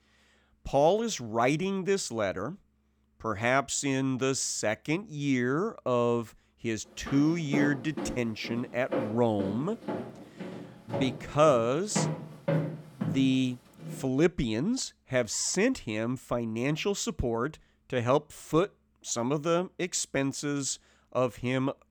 Paul is writing this letter, perhaps in the second year of his two year detention at Rome, because the Philippians have sent him financial support to help foot. Some of the expenses of him